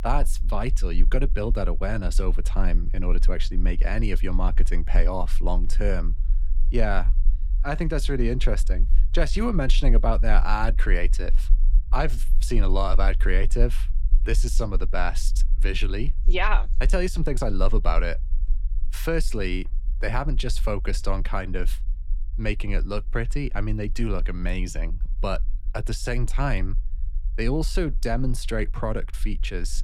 that's vital. You've got to build that awareness over time in order to actually make any of your marketing pay off long term. Yeah, I think that's really interesting. Jess, you were mentioning about their ad creative. I've seen a lot of ad creative. This is some of the best visually. Yeah. I tell you some things I love about it. Firstly, they haven't just focused on kind of Making it look pretty. I mean, they do look amazing, but at the same time, they also demonstrate product features